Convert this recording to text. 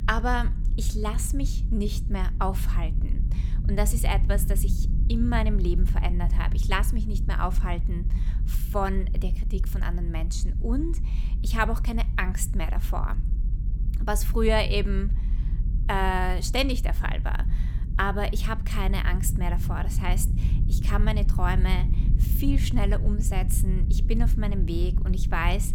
Aber... Ich lasse mich nicht mehr aufhalten. Und das ist etwas, das ich in meinem Leben verändert habe. Ich lasse mich nicht mehr aufhalten von der Kritik von anderen Menschen. Und ich habe auch keine Angst mehr davor, was früher eben äh, ständig der Fall war. Aber ich habe keine Angst mehr davor. Das heißt, ich kann meine Träume viel schneller umsetzen. Ich bin auf meinem Weg und ich weiß,